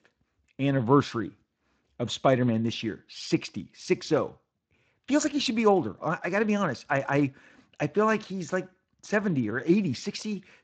anniversary of spider-man this year 60-60-0 feels like he should be older i, I gotta be honest I, I I feel like he's like 70 or 80 60